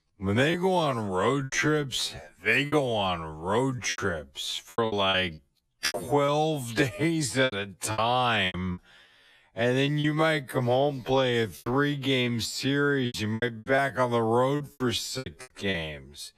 when they go on road trips they go on road trips for like 12 days at a time and then you might come home and play a three game series you might be back on the road for six games